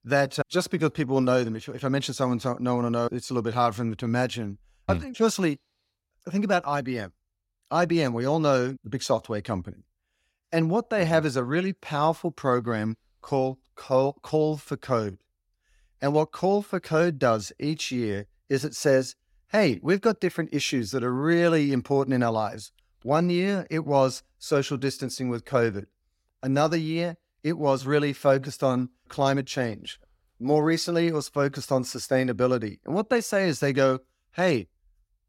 that uh, just because people will know them. If, if I mention someone, no one will know. It's a little bit hard for them to imagine. Mm-hmm. I think firstly, think about IBM. IBM, we all know the big software company. And what they have is a really powerful program called Co- Call for Code. And what Call for Code does each year is it says, hey, we've got different issues that are really important in our lives. One year it was social distancing with COVID. Another year it was really focused on climate change. More recently it was focused on sustainability. And what they say is they go, hey,